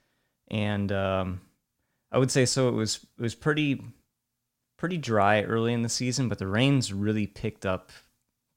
and um, i would say so it was it was pretty pretty dry early in the season but the rains really picked up